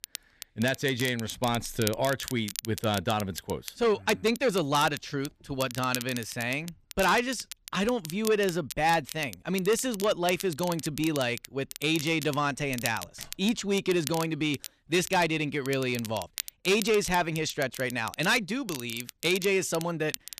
And that's AJ in response to our tweet with uh, Donovan's quotes. So I think there's a lot of truth to what Donovan is saying, but I just I don't view it as a bad thing. I mean, this is what life is going to be like with AJ Devontae in Dallas. Each week it is going to be this guy didn't get really involved. AJ's having his stretch right now, and I do believe AJ is someone that